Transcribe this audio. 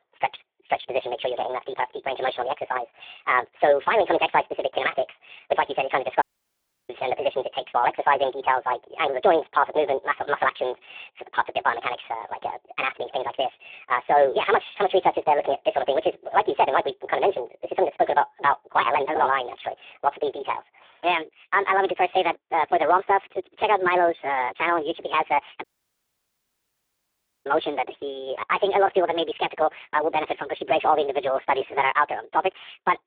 stretched stretched position make sure you're getting that deeper deep range of motion on the exercise uh, so finally coming to exercise specific kinematics which, like you said, it kind of describes moves and the positions it takes while exercising. Details like angles of joints, path of movement, muscle muscle actions, parts of biomechanics, uh, like uh, anatomy, things like this. Uh, so, yeah, how much how much research is there looking at this sort of thing? Which is, like you said, and like we've kind of mentioned, this is something that's spoken about about quite a length a line, actually. Lots of these details. Yeah. I um, love me to first say that uh, for the ROM stuff, t- t- check out Milo's uh, channel on YouTube. He has a, a bunch motion that he, I think, a lot of people that may be skeptical uh, will benefit from because he breaks all the individual studies that are out there on the topic. But